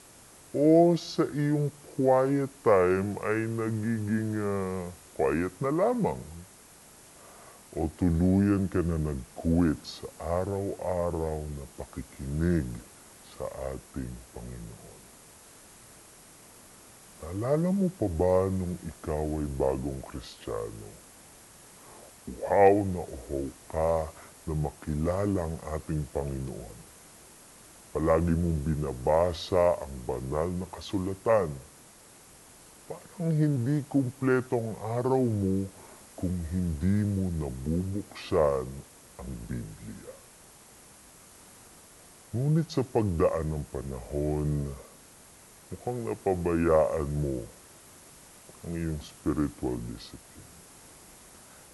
O sa iyong quiet time ay nagiging uh, quiet na lamang? O tuluyan ka na nag sa araw-araw na pakikinig sa ating Panginoon? Nalala mo pa ba nung ikaw ay bagong kristyano? Uhaw na uhaw ka na makilala ang ating Panginoon. Palagi mong binabasa ang banal na kasulatan. Parang hindi kumpleto ang araw mo kung hindi mo nabubuksan ang Biblia. Ngunit sa pagdaan ng panahon, mukhang napabayaan mo ang iyong spiritual discipline.